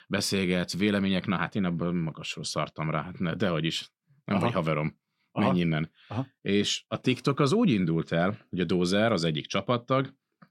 beszélget, vélemények, na hát én ebből magasról szartam rá, Dehogy is, nem Aha. vagy haverom. Aha. Menj innen. Aha. És a TikTok az úgy indult el, hogy a Dozer az egyik csapattag